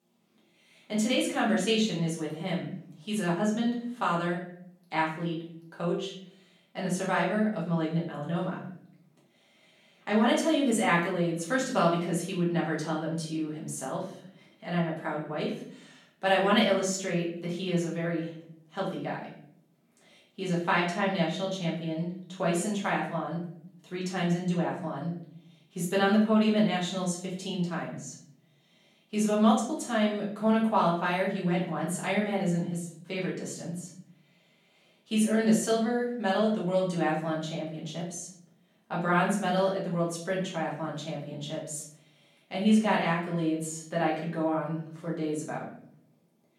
And today's conversation is with him. He's a husband, father, athlete, coach, and a survivor of malignant melanoma. I want to tell you his accolades, first of all, because he would never tell them to you himself, and I'm a proud wife but i want to illustrate that he is a very healthy guy. He is a five-time national champion, twice in triathlon, three times in duathlon. He's been on the podium at nationals 15 times. He's a multiple-time Kona qualifier. He went once. Ironman isn't his favorite distance. He's earned a silver medal at the World Duathlon Championships, a bronze medal at the World Sprint Triathlon Championships, and he's got accolades that i could go on for days about.